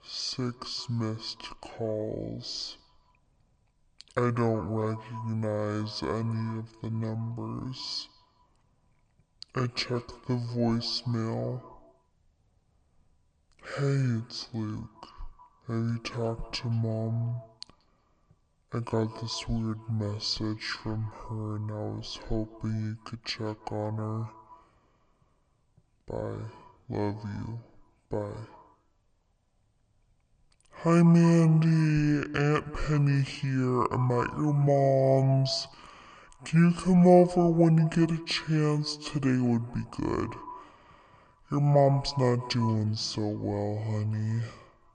Six missed calls. I don't recognize any of the numbers. I check the voicemail. Hey, it's Luke. Have you talked to mom? I got this weird message from her and I was hoping you could check on her. Bye. Love you. Bye. Hi, Mandy. Aunt Penny here. I'm at your mom's. Can you come over when you get a chance? Today would be good. Your mom's not doing so well, honey.